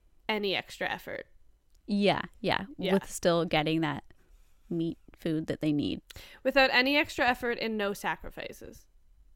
any extra effort yeah, yeah yeah with still getting that meat food that they need without any extra effort and no sacrifices